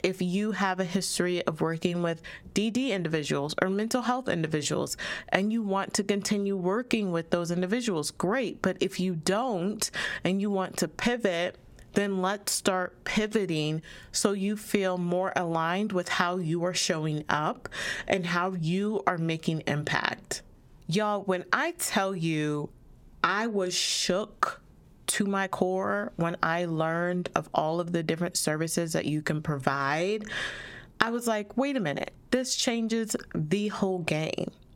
if you have a history of working with DD individuals or mental health individuals and you want to continue working with those individuals, great. But if you don't and you want to pivot, then let's start pivoting. So, you feel more aligned with how you are showing up and how you are making impact. Y'all, when I tell you, I was shook to my core when I learned of all of the different services that you can provide, I was like, wait a minute, this changes the whole game.